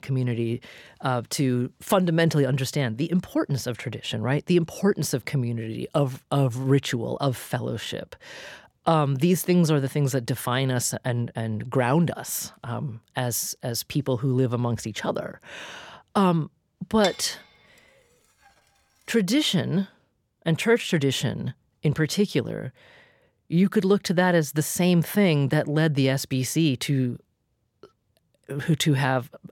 community, uh, to fundamentally understand the importance of tradition. Right, the importance of community, of of ritual, of fellowship. Um, these things are the things that define us and and ground us um, as as people who live amongst each other. Um, but tradition and church tradition, in particular you could look to that as the same thing that led the sbc to, to have